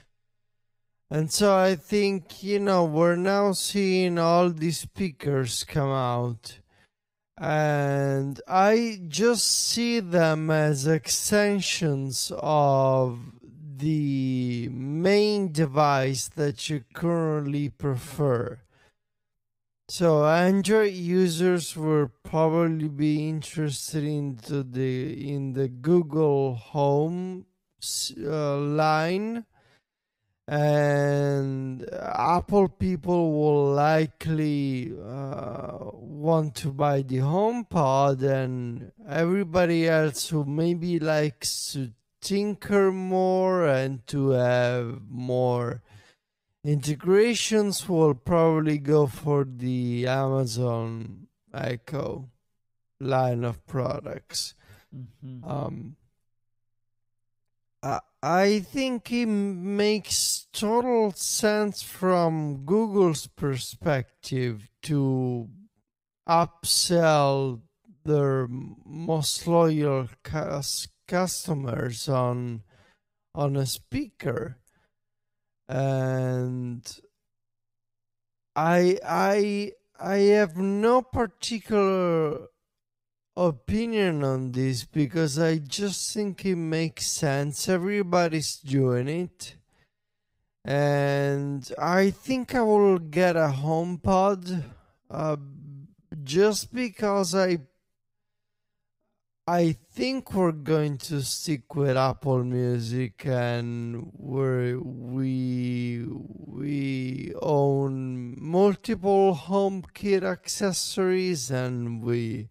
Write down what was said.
And so, I think, you know, we're now seeing all these speakers come out. And I just see them as extensions of the main device that you currently prefer. So Android users will probably be interested into the in the Google Home uh, line, and Apple people will likely uh, want to buy the Home Pod. And everybody else who maybe likes to tinker more and to have more integrations will probably go for the Amazon Echo line of products. Mm-hmm. Um, I think it makes total sense from Google's perspective to upsell their most loyal customers on on a speaker and i i i have no particular opinion on this because i just think it makes sense everybody's doing it and i think i will get a home pod uh, just because i i think we're going to stick with apple music and we we we own multiple home kit accessories and we